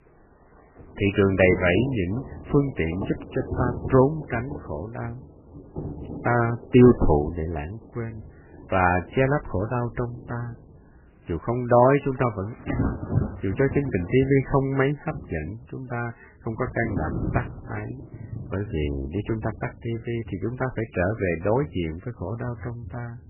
Thị trường đầy rẫy những phương tiện giúp cho ta trốn tránh khổ đau. Chúng ta tiêu thụ để lãng quên, và che lấp khổ đau trong ta, dù không đói chúng ta vẫn ăn, dù cho chương trình tivi không mấy hấp dẫn, chúng ta không có can đảm tắt máy, bởi vì nếu chúng ta tắt tivi thì chúng ta phải trở về đối diện với khổ đau trong ta.